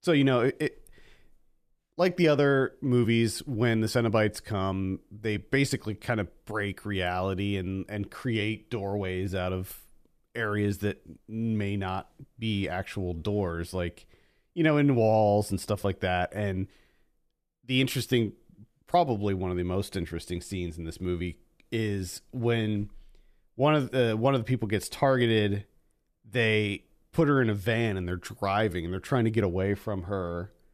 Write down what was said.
so you know, it, it, like the other movies, when the Cenobites come, they basically kind of break reality and and create doorways out of areas that may not be actual doors, like you know, in walls and stuff like that. And the interesting, probably one of the most interesting scenes in this movie is when one of the, one of the people gets targeted, they put her in a van and they're driving and they're trying to get away from her.